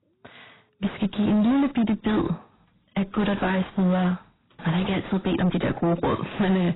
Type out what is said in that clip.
vi skal give en lille bitte bid af good advice videre. Man har ikke altid bedt om de der gode råd, men,